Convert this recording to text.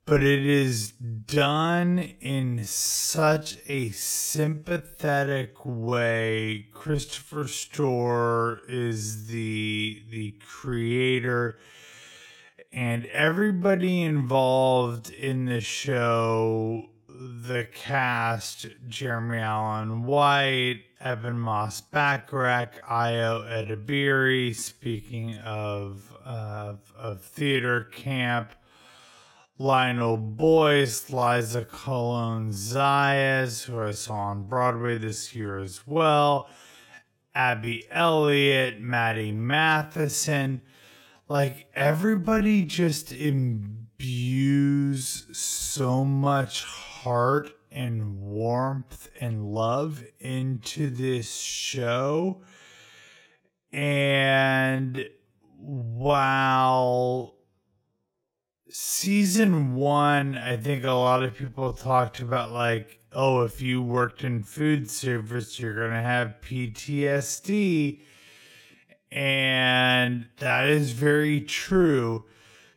but it is done in such a sympathetic way. Christopher Storr is the, the creator, and everybody involved in the show, the cast Jeremy Allen White, Evan Moss Bacharach, Io Edebiri, speaking of, of of theater camp, Lionel Boyce, Liza Colon Zayas, who I saw on Broadway this year as well. Abby Elliott, Maddie Matheson, like everybody just imbues so much heart and warmth and love into this show. And while season 1, I think a lot of people talked about like, oh, if you worked in food service, you're going to have PTSD, and that is very true.